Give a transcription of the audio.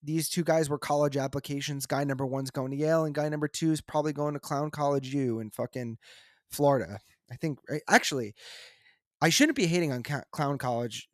these two guys were college applications, guy number one's going to Yale, and guy number two probably going to Clown College U in fucking Florida. I think, right? actually, I shouldn't be hating on Clown College,